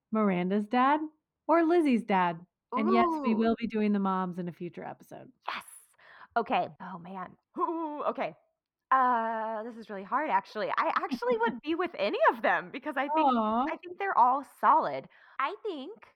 Miranda's dad, or Lizzie's dad, and Ooh. yes, we will be doing the moms in a future episode. Yes. Okay. Oh man. Ooh, okay. Uh, this is really hard, actually. I actually would be with any of them because I think Aww. I think they're all solid. I think,